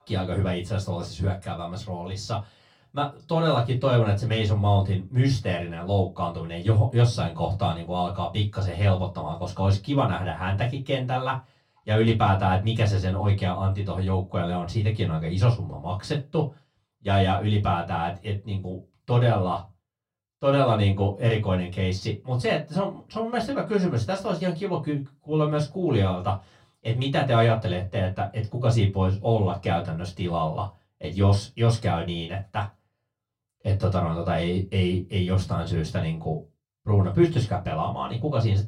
aika hyvä itse asiassa siis roolissa. Mä todellakin toivon, että se Mason Mountin mysteerinen loukkaantuminen jossain kohtaa niinku alkaa pikkasen helpottamaan, koska olisi kiva nähdä häntäkin kentällä, ja ylipäätään, että mikä se sen oikea anti tuohon joukkueelle on, siitäkin on aika iso summa maksettu, ja, ja ylipäätään, että et niinku todella, todella niin kuin, erikoinen keissi, mutta se, se, on, se on mun hyvä kysymys, tästä olisi ihan kiva kuulla myös kuulijoilta, että mitä te ajattelette, että, että kuka siinä voisi olla käytännössä tilalla, että jos, jos käy niin, että, että, että no, tota, ei, ei, ei, ei jostain syystä niin kuin Bruno pelaamaan, niin kuka siinä